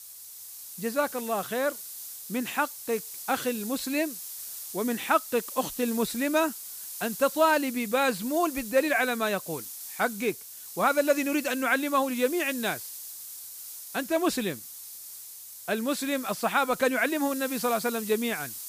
جزاك الله خير من حقك أخي المسلم ومن حقك اختي المسلمه ان تطالبي بازمول بالدليل على ما يقول حقك وهذا الذي نريد ان نعلمه لجميع الناس انت مسلم المسلم الصحابه كان يعلمه النبي صلى الله عليه وسلم جميعا